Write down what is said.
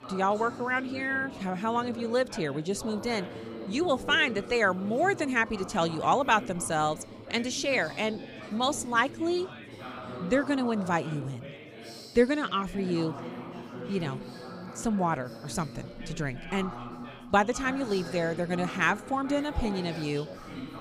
do y'all work around here how, how long have you lived here we just moved in you will find that they are more than happy to tell you all about themselves and to share and most likely they're going to invite you in. They're going to offer you, you know, some water or something to drink. And by the time you leave there, they're going to have formed an opinion of you.